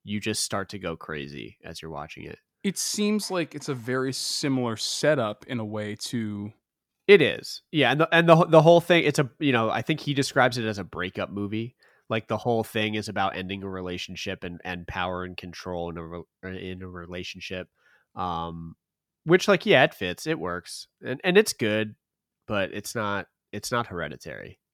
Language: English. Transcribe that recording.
you just start to go crazy as you're watching it it seems like it's a very similar setup in a way to it is yeah and the, and the the whole thing it's a you know I think he describes it as a breakup movie like the whole thing is about ending a relationship and and power and control in a in a relationship um which like yeah it fits it works and, and it's good but it's not it's not hereditary